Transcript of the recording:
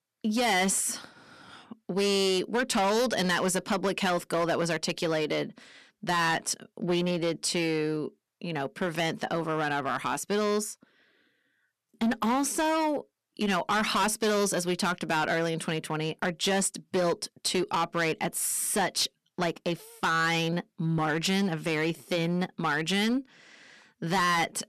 yes, we were told, and that was a public health goal that was articulated, that we needed to, you know, prevent the overrun of our hospitals. And also, you know our hospitals as we talked about early in 2020 are just built to operate at such like a fine margin a very thin margin that